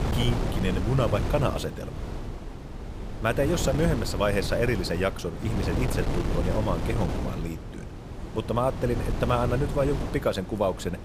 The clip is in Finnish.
kinkkinen muna vai kanaasetelma. Mä tein jossain myöhemmässä vaiheessa erillisen jakson ihmisen itsetuntoon ja omaan kehonkuvaan liittyen, mutta mä ajattelin, että mä annan nyt vain jonkun pikaisen kuvauksen